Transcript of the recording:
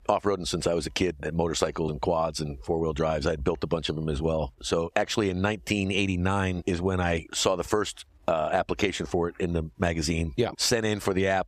off-roading since I was a kid at motorcycles and quads and four-wheel drives. I'd built a bunch of them as well. So actually in 1989 is when I saw the first uh, application for it in the magazine. Yeah. Sent in for the app,